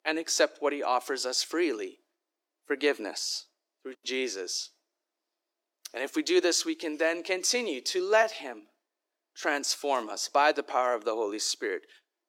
and accept what he offers us freely forgiveness Jesus. And if we do this, we can then continue to let Him transform us by the power of the Holy Spirit